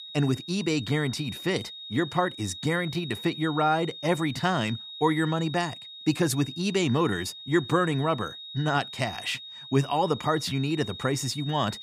And with eBay Guaranteed Fit, your part is guaranteed to fit your ride every time or your money back. Because with eBay Motors, you're burning rubber, not cash. With all the parts you need at the prices you want,